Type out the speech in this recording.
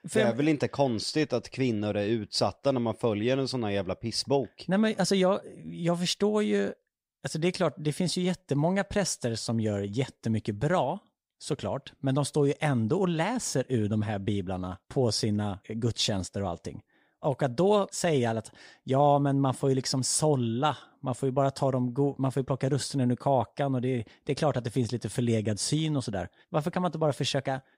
för det är jag... väl inte konstigt att kvinnor är utsatta när man följer en sån här jävla pissbok. Nej, men, alltså, jag, jag förstår ju, alltså, det, är klart, det finns ju jättemånga präster som gör jättemycket bra, såklart, men de står ju ändå och läser ur de här biblarna på sina gudstjänster och allting. Och att då säga att, ja men man får ju liksom sålla, man får ju bara ta dem, go- man får ju plocka russinen ur kakan och det är, det är klart att det finns lite förlegad syn och sådär. Varför kan man inte bara försöka,